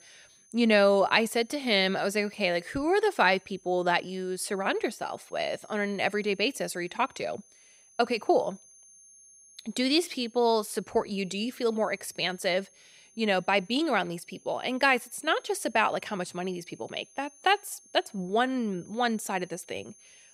you know, I said to him, I was like, "Okay, like who are the five people that you surround yourself with on an everyday basis or you talk to?" Okay, cool. Do these people support you? Do you feel more expansive, you know, by being around these people? And guys, it's not just about like how much money these people make. That that's that's one one side of this thing.